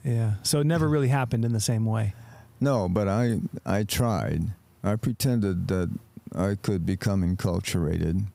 yeah, so it never yeah. really happened in the same way. No, but I I tried. I pretended that I could become inculturated.